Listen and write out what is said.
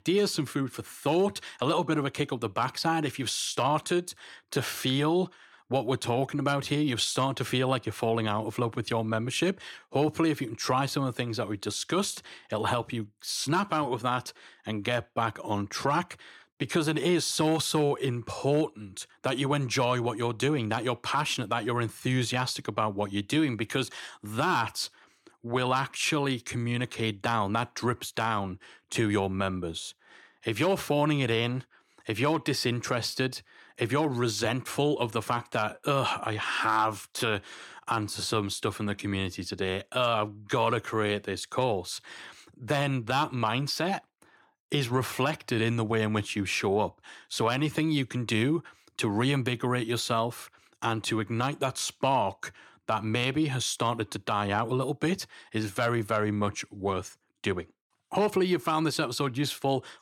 some food for thought, a little bit of a kick up the backside. If you've started to feel what we're talking about here, you start to feel like you're falling out of love with your membership. Hopefully, if you can try some of the things that we discussed, it'll help you snap out of that and get back on track because it is so, so important that you enjoy what you're doing, that you're passionate, that you're enthusiastic about what you're doing because that will actually communicate down that drips down to your members. If you're phoning it in, if you're disinterested if you're resentful of the fact that i have to answer some stuff in the community today uh, i've got to create this course then that mindset is reflected in the way in which you show up so anything you can do to reinvigorate yourself and to ignite that spark that maybe has started to die out a little bit is very very much worth doing Hopefully you found this episode useful.